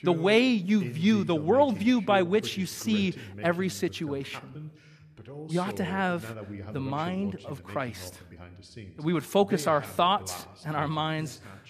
the way you view, the worldview by which you see every situation. We ought to have the mind of Christ, that we would focus our thoughts and our minds